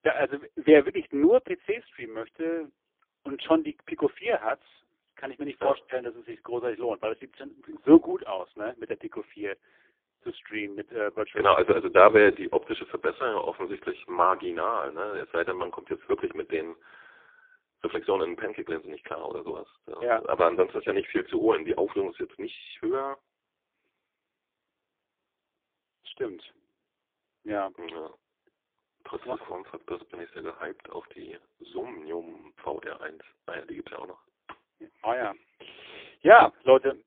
da, also wer wirklich nur PC-Stream möchte und schon die Pico 4 hat, kann ich mir nicht vorstellen, ja. dass es sich großartig lohnt, weil es sieht schon so gut aus ne? mit der Pico 4. Zu streamen mit äh, Virtual. Genau, also, also da wäre die optische Verbesserung ja offensichtlich marginal. Ne? Es sei denn, man kommt jetzt wirklich mit den Reflexionen in den Pancake-Linsen nicht klar oder sowas. Ja. Ja. Aber ansonsten ist ja nicht viel zu holen. Die Auflösung ist jetzt nicht höher. Stimmt. Ja. ja. Trotz Smock. des Formfaktors bin ich sehr gehypt auf die Sumnium VR1. Ah ja, die gibt es ja auch noch. Ah ja. Oh, ja. Ja, Leute,